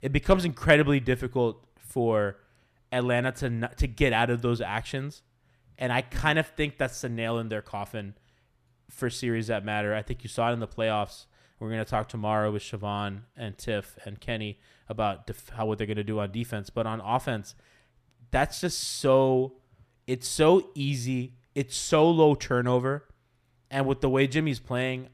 it becomes incredibly difficult for. Atlanta to to get out of those actions, and I kind of think that's the nail in their coffin for series that matter. I think you saw it in the playoffs. We're going to talk tomorrow with Siobhan and Tiff and Kenny about def- how what they're going to do on defense, but on offense, that's just so it's so easy, it's so low turnover, and with the way Jimmy's playing,